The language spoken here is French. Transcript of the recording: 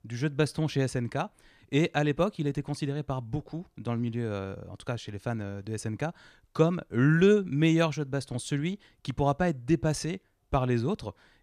du jeu de baston chez SNK. Et à l'époque, il était considéré par beaucoup, dans le milieu, euh, en tout cas chez les fans euh, de SNK, comme le meilleur jeu de baston, celui qui ne pourra pas être dépassé par les autres.